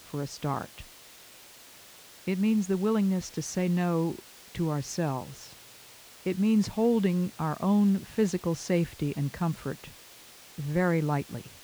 for a start. It means the willingness to say no to ourselves. It means holding our own physical safety and comfort very lightly.